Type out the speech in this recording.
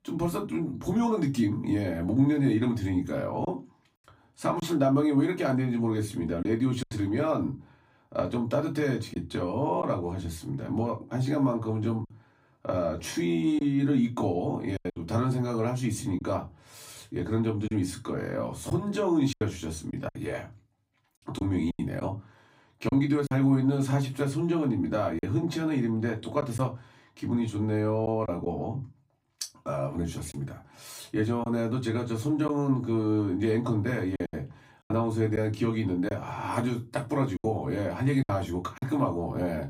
어, 벌써 좀 봄이 오는 느낌. 예목련이의 이름을 들으니까요. 사무실 난방이 왜 이렇게 안 되는지 모르겠습니다. 라디오 쇼 들으면 좀 따뜻해지겠죠. 라고 하셨습니다. 뭐한 시간만큼은 좀 아, 추위를 잊고, 예, 또 다른 생각을 할수 있으니까, 예, 그런 점도 좀 있을 거예요. 손정은 씨가 주셨습니다. 예. 동명인이네요. 경기도에 살고 있는 40자 손정은입니다. 예, 흔치 않은 이름인데 똑같아서 기분이 좋네요. 라고, 아, 보내주셨습니다. 예전에도 제가 저 손정은 그 이제 앵커인데, 예, 아나운서에 대한 기억이 있는데 아주 딱 부러지고, 예, 할 얘기 다 하시고 깔끔하고, 예,